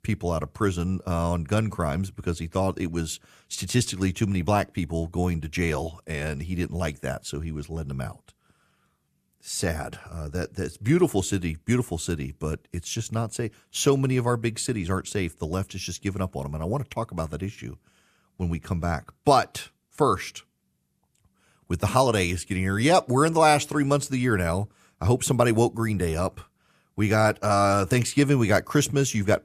people out of prison uh, on gun crimes because he thought it was statistically too many black people going to jail. And he didn't like that. So he was letting them out. Sad. Uh, that That's a beautiful city, beautiful city, but it's just not safe. So many of our big cities aren't safe. The left has just given up on them. And I want to talk about that issue when we come back. But first with the holidays getting here yep we're in the last 3 months of the year now i hope somebody woke green day up we got uh thanksgiving we got christmas you've got